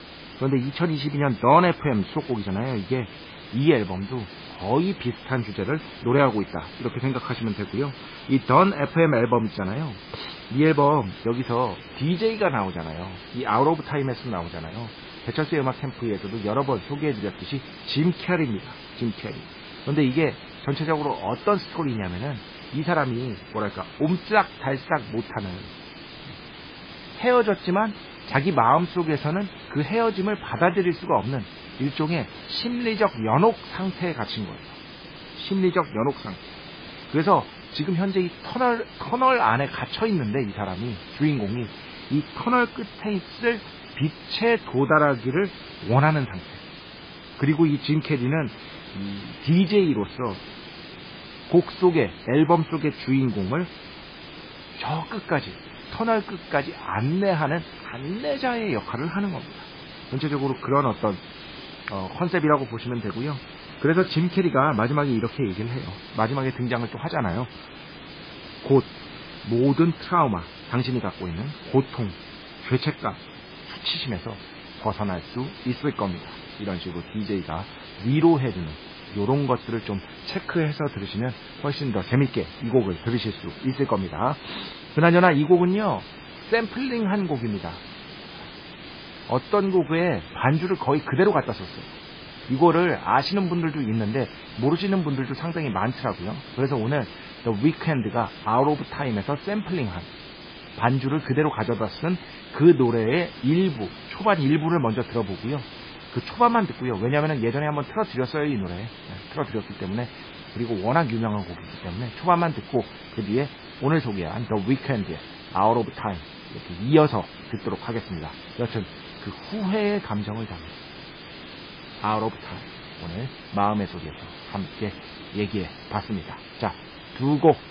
그런데 2022년 '던 FM' 수록곡이잖아요. 이게 이 앨범도 거의 비슷한 주제를 노래하고 있다. 이렇게 생각하시면 되고요. 이 '던 FM' 앨범 있잖아요. 이 앨범 여기서 DJ가 나오잖아요. 이아우로브타임에서 나오잖아요. 배철수의 음악캠프에서도 여러 번 소개해 드렸듯이 짐캐리입니다짐캐리 그런데 이게 전체적으로 어떤 스토리냐면 은이 사람이 뭐랄까 옴짝달싹 못하는 헤어졌지만 자기 마음 속에서는 그 헤어짐을 받아들일 수가 없는 일종의 심리적 연옥 상태에 갇힌 거예요. 심리적 연옥 상태. 그래서 지금 현재 이 터널, 터널 안에 갇혀 있는데 이 사람이, 주인공이 이 터널 끝에 있을 빛에 도달하기를 원하는 상태. 그리고 이 짐캐리는 이 DJ로서 곡 속에, 앨범 속에 주인공을 저 끝까지 터널 끝까지 안내하는 안내자의 역할을 하는 겁니다. 전체적으로 그런 어떤 컨셉이라고 보시면 되고요. 그래서 짐 캐리가 마지막에 이렇게 얘기를 해요. 마지막에 등장을 또 하잖아요. 곧 모든 트라우마, 당신이 갖고 있는 고통, 죄책감, 수치심에서 벗어날 수 있을 겁니다. 이런 식으로 DJ가 위로 해주는 이런 것들을 좀 체크해서 들으시면 훨씬 더 재밌게 이곡을 들으실 수 있을 겁니다. 그나저나 이 곡은요 샘플링 한 곡입니다. 어떤 곡의 반주를 거의 그대로 갖다 썼어요. 이거를 아시는 분들도 있는데 모르시는 분들도 상당히 많더라고요. 그래서 오늘 The Weekend가 아 f t i 타임에서 샘플링한. 반주를 그대로 가져다 쓴그 노래의 일부, 초반 일부를 먼저 들어보고요. 그 초반만 듣고요. 왜냐하면 예전에 한번 틀어드렸어요, 이 노래. 네, 틀어드렸기 때문에, 그리고 워낙 유명한 곡이기 때문에 초반만 듣고 그 뒤에 오늘 소개한 The Weeknd의 Out of Time, 이렇게 이어서 듣도록 하겠습니다. 여튼 그 후회의 감정을 담은 Out of Time, 오늘 마음의 소리에서 함께 얘기해봤습니다. 자두곡